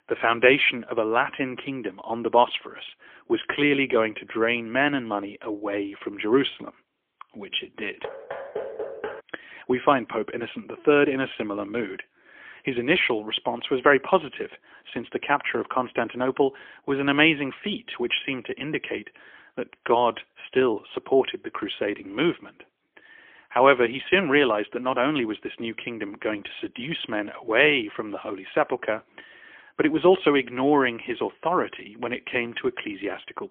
The foundation of a Latin kingdom on the Bosphorus was clearly going to drain men and money away from Jerusalem, which it did. We find Pope Innocent III in a similar mood. His initial response was very positive, since the capture of Constantinople was an amazing feat which seemed to indicate that God still supported the crusading movement. However, he soon realized that not only was this new kingdom going to seduce men away from the Holy Sepulchre, but it was also ignoring his authority when it came to ecclesiastical